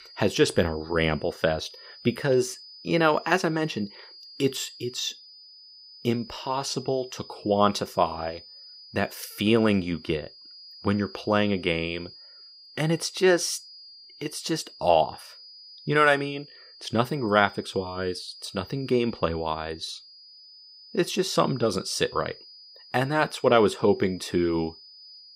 has just been a ramble fest because you know as i mentioned it's it's impossible to quantify that feeling you get when you're playing a game and it's just it's just off you know what i mean it's nothing graphics wise it's nothing gameplay wise it's just something doesn't sit right. And that's what I was hoping to